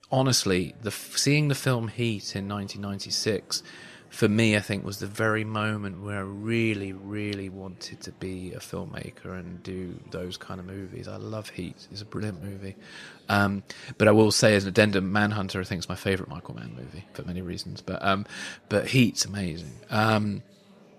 Honestly, the seeing the film Heat in nineteen ninety six for me, I think, was the very moment where I really, really wanted to be a filmmaker and do those kind of movies. I love Heat; it's a brilliant movie. Um, but I will say, as an addendum, Manhunter I think is my favorite Michael Mann movie for many reasons. But um, but Heat's amazing. Um,